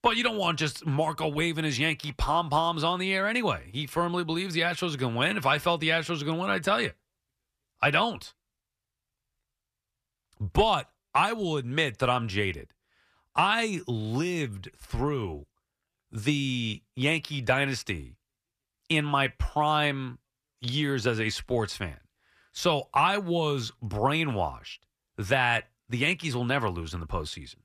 But you don't want just Marco waving his Yankee pom-poms on the air anyway. He firmly believes the Astros are going to win. If I felt the Astros are going to win, I'd tell you. I don't. But I will admit that I'm jaded. I lived through the Yankee dynasty in my prime years as a sports fan. So I was brainwashed that the Yankees will never lose in the postseason.